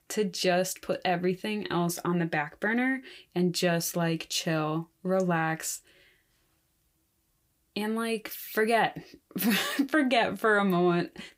to just put everything else on the back burner and just like chill, relax, and like forget, forget for a moment